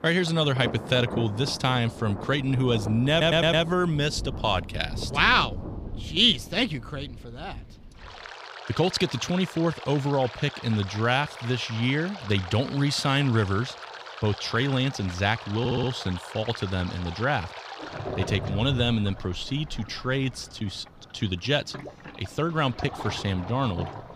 right, here's another hypothetical, this time from Creighton, who has never missed a podcast. Wow. Jeez, thank you, Creighton, for that. The Colts get the 24th overall pick in the draft this year. They don't re-sign Rivers. Both Trey Lance and Zach Wilson fall to them in the draft. They take one of them and then proceed to trades to to the Jets. A third round pick for Sam Darnold.